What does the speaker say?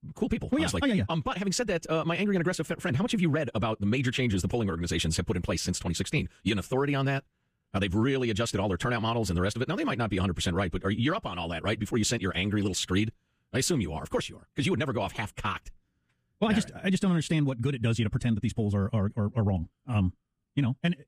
cool people. Well, honestly. Yeah. Oh yeah, yeah, yeah. Um, but having said that, uh, my angry and aggressive f- friend, how much have you read about the major changes the polling organizations have put in place since twenty sixteen? You an authority on that? How they've really adjusted all their turnout models and the rest of it. Now they might not be hundred percent right, but are, you're up on all that, right? Before you sent your angry little screed, I assume you are. Of course you are, because you would never go off half cocked well i All just right. i just don't understand what good it does you to pretend that these polls are are are are wrong um you know and